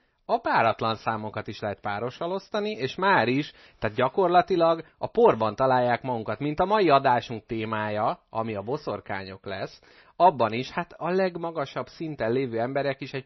a páratlan számokat is lehet párosalosztani, és már is, tehát gyakorlatilag a porban találják magunkat, mint a mai adásunk témája, ami a boszorkányok lesz, abban is, hát a legmagasabb szinten lévő emberek is